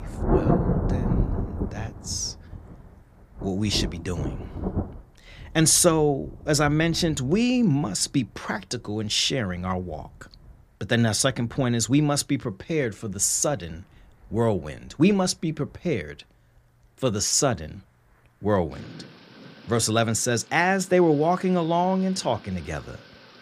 well, then that's what we should be doing. And so, as I mentioned, we must be practical in sharing our walk. But then, our second point is we must be prepared for the sudden whirlwind. We must be prepared for the sudden whirlwind. Verse 11 says, As they were walking along and talking together,